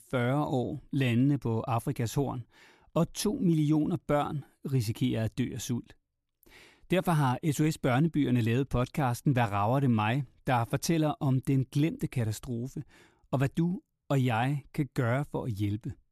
40 år landene på Afrikas horn, og to millioner børn risikerer at dø af sult. Derfor har SOS børnebyerne lavet podcasten Hvad rager det mig, der fortæller om den glemte katastrofe, og hvad du og jeg kan gøre for at hjælpe.